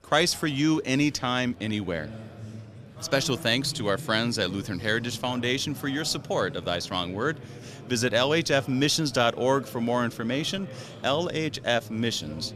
Christ for you anytime, anywhere. A special thanks to our friends at Lutheran Heritage Foundation for your support of thy strong word. Visit LHFmissions.org for more information.